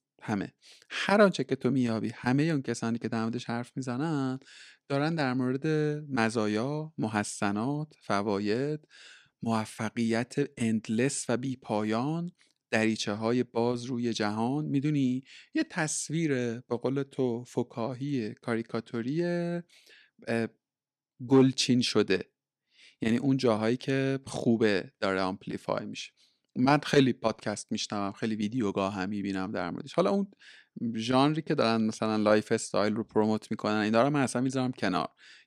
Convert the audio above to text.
همه هر آنچه که تو میابی همه اون کسانی که در موردش حرف میزنن دارن در مورد مزایا محسنات فواید موفقیت اندلس و بی پایان دریچه های باز روی جهان میدونی یه تصویر با قول تو فکاهی کاریکاتوری گلچین شده یعنی اون جاهایی که خوبه داره امپلیفای میشه من خیلی پادکست میشنم خیلی ویدیوگاه همی بینم در موردش حالا اون ژانری که دارن مثلا لایف استایل رو پروموت میکنن اینا رو من اصلا میذارم کنار